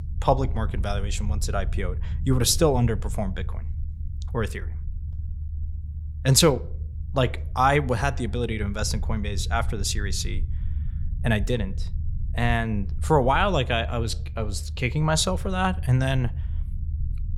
public market valuation once it ipo'd you would have still underperformed bitcoin or ethereum and so like I had the ability to invest in Coinbase after the Series C and I didn't. And for a while, like I, I was I was kicking myself for that. And then